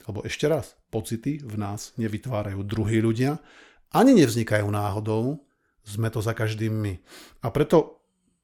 Lebo ešte raz, pocity v nás nevytvárajú druhí ľudia, ani nevznikajú náhodou, sme to za každým my. A preto